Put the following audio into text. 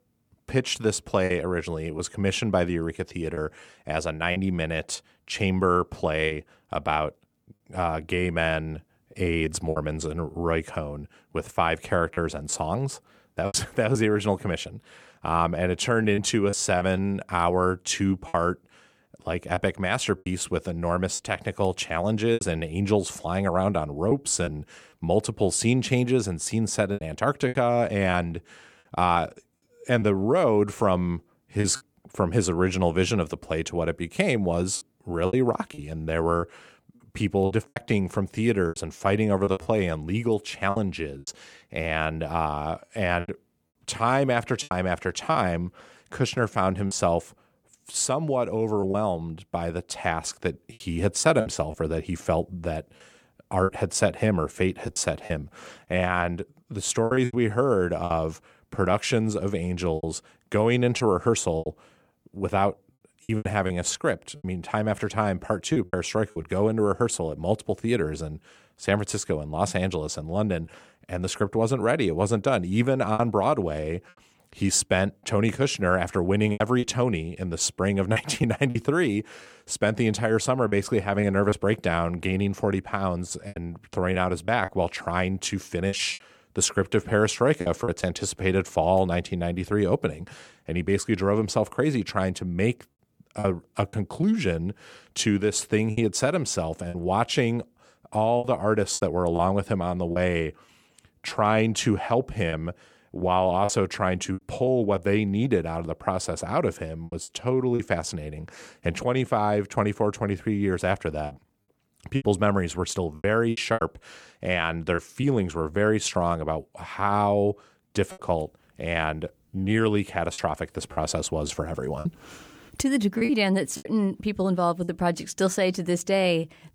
pitched this play originally; it was commissioned by the Eureka Theater as a ninety-minute chamber play about uh, gay men. AIDS Mormons and Roy Cohn with five characters and songs that was that was the original commission um, and it turned into a 7 hour two part like epic masterpiece with enormous technical challenges and angels flying around on ropes and multiple scene changes and scene set in Antarctica and uh, and the road from his from his original vision of the play to what it became was really rocky and there were People defecting from theaters and fighting over the play and legal challenges, and uh, and time after time after time, Kushner found himself somewhat overwhelmed by the task that he had set himself, or that he felt that art had set him, or fate had set him. And the stories we heard of productions of Angels going into rehearsal without. Even having a script. I mean, time after time, part two, Perestroika would go into rehearsal at multiple theaters in San Francisco and Los Angeles and London, and the script wasn't ready. It wasn't done. Even on Broadway, he spent Tony Kushner, after winning every Tony in the spring of 1993, spent the entire summer basically having a nervous breakdown, gaining 40 pounds, and throwing out his back while trying to finish the script of Perestroika for its anticipated fall 1993 opening. And he basically drove himself crazy trying to make. A, a conclusion to this thing he had set himself and watching all the artists that were along with him on the way trying to help him while also trying to pull what they needed out of the process out of him was totally fascinating. And 25, 24, 23 years after that, people's memories were still very sharp and their feelings were very strong about how difficult and nearly catastrophic this process was for everyone to the degree dan that certain people involved with the project still say to this day